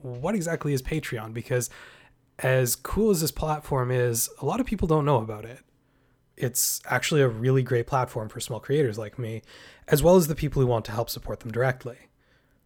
what exactly is patreon because as cool as this platform is a lot of people don't know about it it's actually a really great platform for small creators like me as well as the people who want to help support them directly